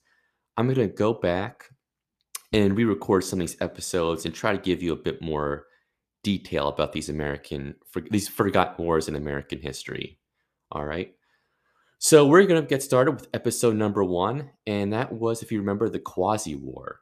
I'm gonna go back and re-record some of these episodes and try to give you a bit more detail about these American, for- these forgotten wars in American history. All right. So, we're going to get started with episode number one, and that was if you remember the Quasi War.